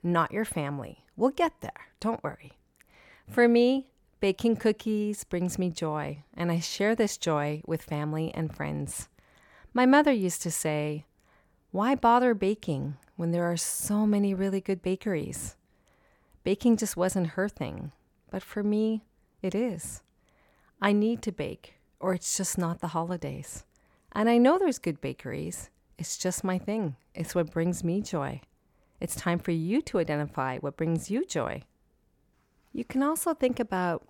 not your family. We'll get there, don't worry. For me, baking cookies brings me joy, and I share this joy with family and friends. My mother used to say, Why bother baking? When there are so many really good bakeries, baking just wasn't her thing, but for me, it is. I need to bake, or it's just not the holidays. And I know there's good bakeries, it's just my thing, it's what brings me joy. It's time for you to identify what brings you joy. You can also think about